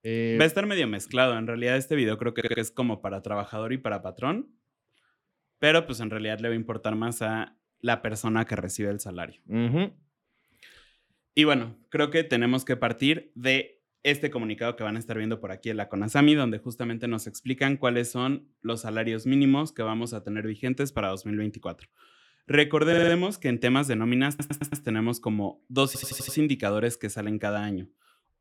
Uh-huh. Eh, va a estar medio mezclado. En realidad este video creo que es como para trabajador y para patrón. Pero, pues en realidad le va a importar más a la persona que recibe el salario. Uh-huh. Y bueno, creo que tenemos que partir de este comunicado que van a estar viendo por aquí en la Conasami, donde justamente nos explican cuáles son los salarios mínimos que vamos a tener vigentes para 2024. Recordemos que en temas de nóminas tenemos como dos indicadores que salen cada año: